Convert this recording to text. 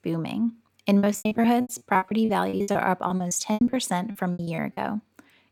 booming in most neighborhoods, property values are up almost 10% from a year ago.